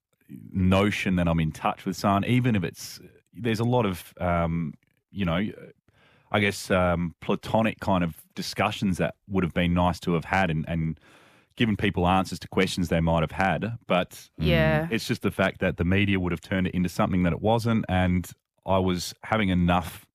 notion that I'm in touch with someone, even if it's there's a lot of um, you know. I guess um, platonic kind of discussions that would have been nice to have had, and, and given people answers to questions they might have had. But yeah, mm, it's just the fact that the media would have turned it into something that it wasn't. And I was having enough